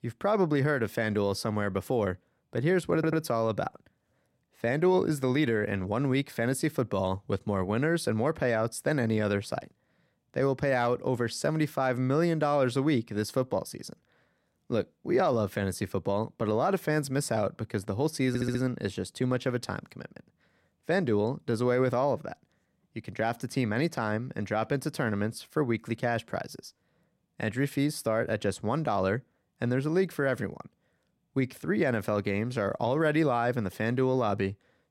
You've probably heard of FanDuel somewhere before, but here's what it's all about FanDuel is the leader in one week fantasy football with more winners and more payouts than any other site. They will pay out over $75 million a week this football season. Look, we all love fantasy football, but a lot of fans miss out because the whole season is just too much of a time commitment. FanDuel does away with all of that. You can draft a team anytime and drop into tournaments for weekly cash prizes. Entry fees start at just $1, and there's a league for everyone. Week 3 NFL games are already live in the FanDuel lobby,